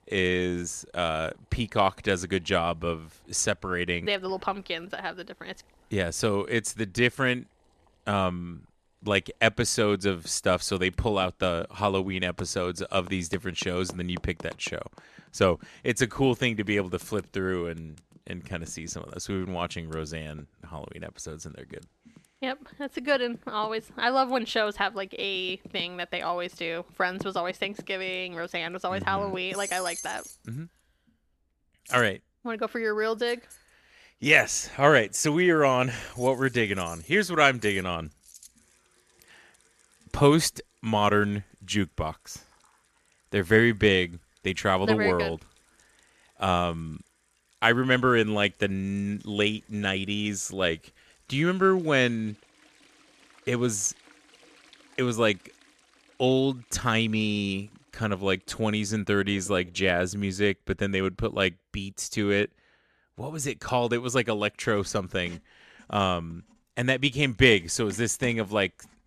Is uh, Peacock does a good job of separating, they have the little pumpkins that have the different, yeah, so it's the different, um. Like episodes of stuff, so they pull out the Halloween episodes of these different shows, and then you pick that show. So it's a cool thing to be able to flip through and, and kind of see some of those. We've been watching Roseanne Halloween episodes, and they're good. Yep, that's a good and always. I love when shows have like a thing that they always do. Friends was always Thanksgiving. Roseanne was always mm-hmm. Halloween. Like I like that. Mm-hmm. All right, want to go for your real dig? Yes. All right. So we are on what we're digging on. Here's what I'm digging on post-modern jukebox they're very big they travel they're the world good. um i remember in like the n- late 90s like do you remember when it was it was like old timey kind of like 20s and 30s like jazz music but then they would put like beats to it what was it called it was like electro something um and that became big so it was this thing of like